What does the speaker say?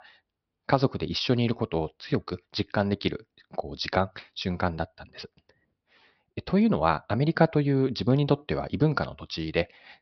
、家族で一緒にいることを強く実感できるこう時間、瞬間だったんです。というのは、アメリカという自分にとっては異文化の土地で